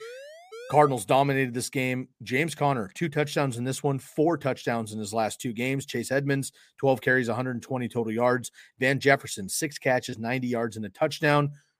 Cardinals dominated this game. James Conner, two touchdowns in this one, four touchdowns in his last two games. Chase Edmonds, 12 carries, 120 total yards. Van Jefferson, six catches, 90 yards, and a touchdown.